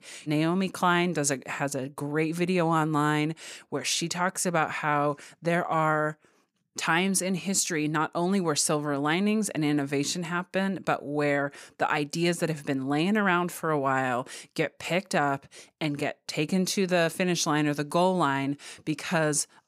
Naomi Klein does a has a great video online where she talks about how there are Times in history, not only where silver linings and innovation happen, but where the ideas that have been laying around for a while get picked up and get taken to the finish line or the goal line because